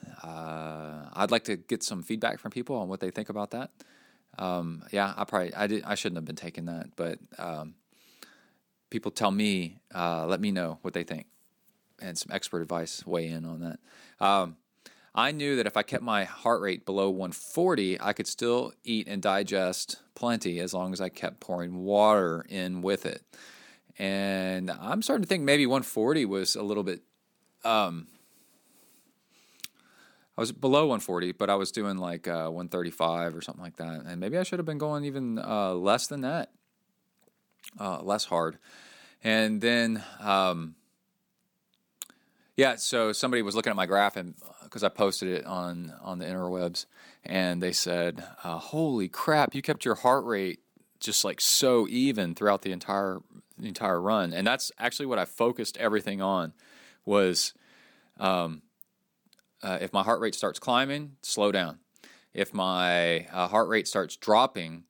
Uh, I'd like to get some feedback from people on what they think about that. Um, yeah, I probably I, didn't, I shouldn't have been taking that, but um, people tell me, uh, let me know what they think and some expert advice weigh in on that. Um, I knew that if I kept my heart rate below 140, I could still eat and digest plenty as long as I kept pouring water in with it. And I'm starting to think maybe 140 was a little bit. Um, I was below 140, but I was doing like uh, 135 or something like that. And maybe I should have been going even uh, less than that, uh, less hard. And then. Um, yeah, so somebody was looking at my graph and because I posted it on, on the interwebs, and they said, uh, "Holy crap, you kept your heart rate just like so even throughout the entire the entire run." And that's actually what I focused everything on was um, uh, if my heart rate starts climbing, slow down. If my uh, heart rate starts dropping,